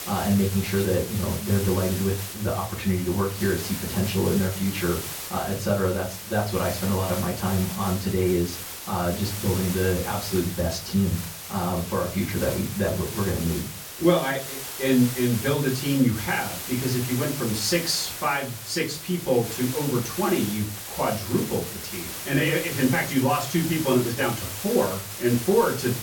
uh, and making sure that you know they're delighted with the opportunity to work here, see potential in their future, uh, etc. That's that's what I spend a lot of my time on today is uh, just building the absolute best team uh, for our future that we that we're going to need well i in and build a team you have because if you went from six five six people to over 20 you've quadrupled the team and if in fact you lost two people and it was down to four and four to